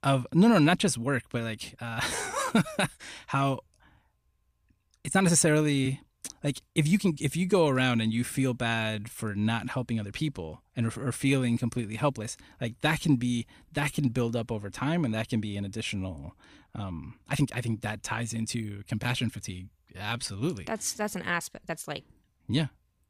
of no no not just work but like uh, how it's not necessarily. Like if you can, if you go around and you feel bad for not helping other people and or feeling completely helpless, like that can be that can build up over time, and that can be an additional. Um, I think I think that ties into compassion fatigue. Absolutely. That's that's an aspect. That's like. Yeah.